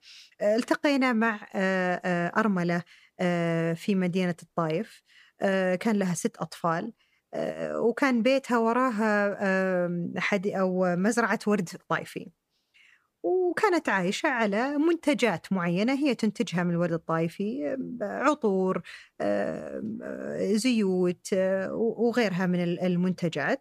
التقينا مع آه آه أرملة آه في مدينة الطايف آه كان لها ست أطفال آه وكان بيتها وراها آه أو مزرعة ورد طايفي وكانت عايشه على منتجات معينه هي تنتجها من الورد الطايفي عطور زيوت وغيرها من